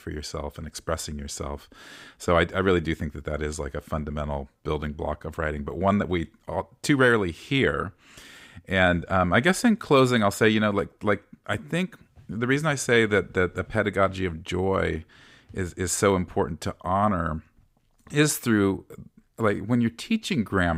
yourself and expressing yourself so i i really do think that that is like a fundamental building block of writing but one that we all, too rarely hear and um, I guess in closing I'll say you know like like I think the reason I say that, that the pedagogy of joy is is so important to honor is through like when you're teaching